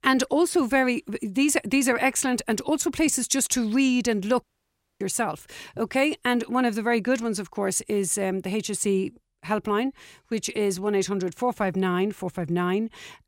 and also very these these are excellent, and also places just to read and look yourself. Okay, and one of the very good ones, of course, is um, the HSC helpline, which is one 459